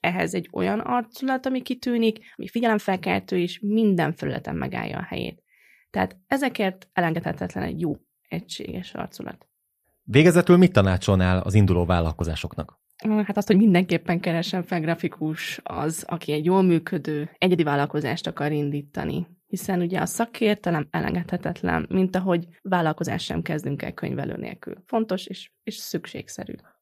ehhez egy olyan arculat, ami kitűnik, ami figyelemfelkeltő és minden felületen megállja a helyét. Tehát ezekért elengedhetetlen egy jó egységes arculat. Végezetül mit tanácsolnál az induló vállalkozásoknak? Hát azt, hogy mindenképpen keresen fel grafikus az, aki egy jól működő, egyedi vállalkozást akar indítani. Hiszen ugye a szakértelem elengedhetetlen, mint ahogy vállalkozás sem kezdünk el könyvelő nélkül. Fontos és, és szükségszerű.